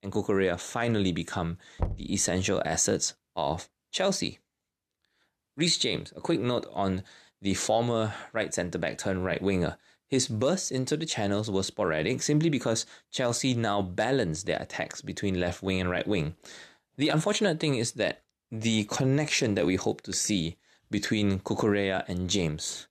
and Kukurea finally become the essential assets of Chelsea. Reese James, a quick note on the former right centre back turned right winger. His bursts into the channels were sporadic simply because Chelsea now balanced their attacks between left wing and right wing. The unfortunate thing is that the connection that we hope to see between Kukurea and James